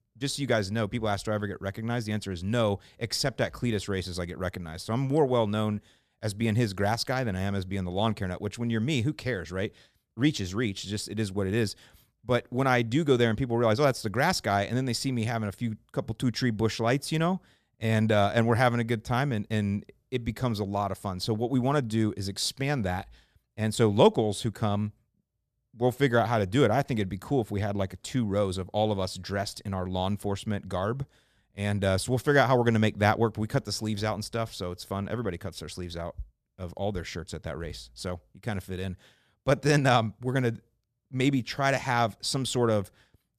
just so you guys know, people ask driver ever get recognized. The answer is no, except at Cletus races I get recognized. So I'm more well known as being his grass guy than I am as being the lawn care nut. Which when you're me, who cares, right? Reach is reach. It's just it is what it is. But when I do go there and people realize, oh, that's the grass guy, and then they see me having a few, couple, two tree bush lights, you know, and uh, and we're having a good time, and and it becomes a lot of fun. So what we want to do is expand that. And so locals who come, we'll figure out how to do it. I think it'd be cool if we had like a two rows of all of us dressed in our law enforcement garb. And uh, so we'll figure out how we're gonna make that work. But we cut the sleeves out and stuff, so it's fun. Everybody cuts their sleeves out of all their shirts at that race. So you kind of fit in. But then um, we're gonna maybe try to have some sort of,